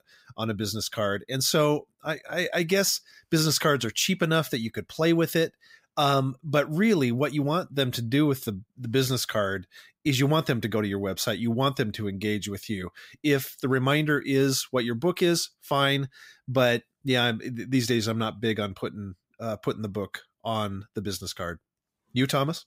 on a business card. And so I I, I guess business cards are cheap enough that you could play with it um but really what you want them to do with the the business card is you want them to go to your website you want them to engage with you if the reminder is what your book is fine but yeah I'm, these days i'm not big on putting uh putting the book on the business card you thomas